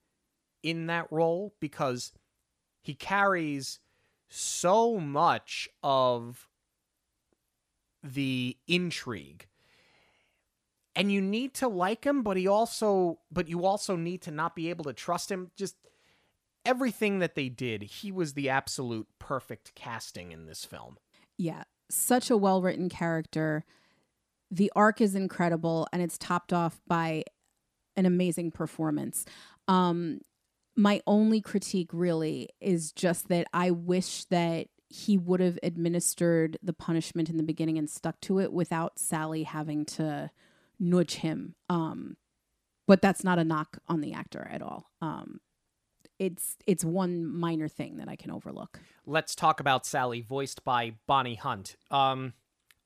in that role because he carries so much of the intrigue. And you need to like him, but he also but you also need to not be able to trust him. Just Everything that they did, he was the absolute perfect casting in this film. Yeah. Such a well-written character. The arc is incredible and it's topped off by an amazing performance. Um, my only critique really is just that I wish that he would have administered the punishment in the beginning and stuck to it without Sally having to nudge him. Um, but that's not a knock on the actor at all. Um it's it's one minor thing that i can overlook let's talk about sally voiced by bonnie hunt um,